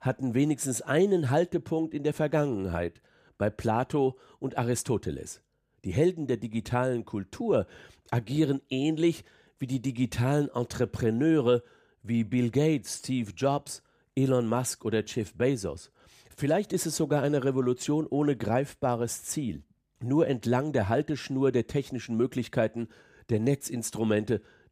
hatten wenigstens einen Haltepunkt in der Vergangenheit bei Plato und Aristoteles. Die Helden der digitalen Kultur agieren ähnlich wie die digitalen Entrepreneure wie Bill Gates, Steve Jobs, Elon Musk oder Jeff Bezos. Vielleicht ist es sogar eine Revolution ohne greifbares Ziel, nur entlang der Halteschnur der technischen Möglichkeiten, der Netzinstrumente,